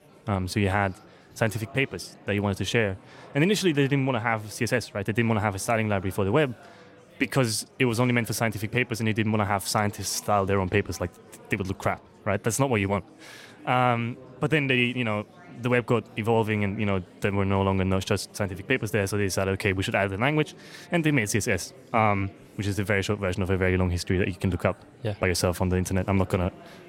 um, so you had scientific papers that you wanted to share and initially they didn't want to have css right they didn't want to have a styling library for the web because it was only meant for scientific papers and they didn't want to have scientists style their own papers. Like, they would look crap, right? That's not what you want. Um, but then, they, you know, the web got evolving and, you know, there were no longer no, just scientific papers there. So they decided, okay, we should add the language. And they made CSS, um, which is a very short version of a very long history that you can look up yeah. by yourself on the internet. I'm not going to